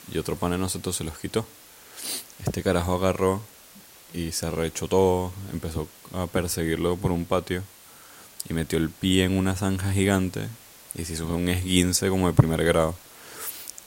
y otro pan nosotros se los quitó. Este carajo agarró y se arrechó todo, empezó a perseguirlo por un patio y metió el pie en una zanja gigante y se hizo un esguince como de primer grado.